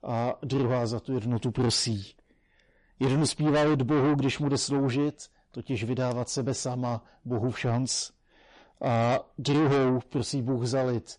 a druhá za tu jednotu prosí. Jednu zpívá lid Bohu, když mu jde sloužit, totiž vydávat sebe sama Bohu v šanc. A druhou prosí Bůh za lid,